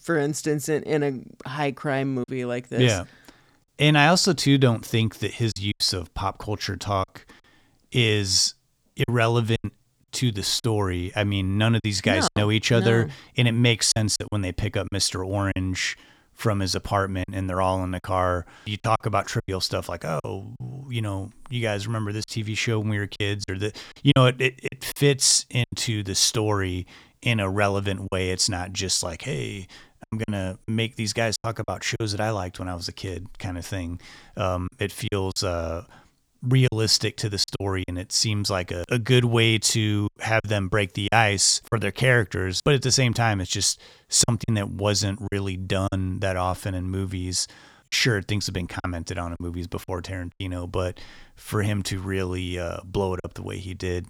for instance, in, in a high crime movie like this. Yeah. And I also too don't think that his use of pop culture talk is irrelevant to the story. I mean, none of these guys no, know each other. No. And it makes sense that when they pick up Mr. Orange from his apartment and they're all in the car. You talk about trivial stuff like, oh, you know, you guys remember this TV show when we were kids or the you know, it it, it fits into the story in a relevant way. It's not just like, hey, I'm going to make these guys talk about shows that I liked when I was a kid kind of thing. Um, it feels uh Realistic to the story, and it seems like a, a good way to have them break the ice for their characters. But at the same time, it's just something that wasn't really done that often in movies. Sure, things have been commented on in movies before Tarantino, but for him to really uh, blow it up the way he did,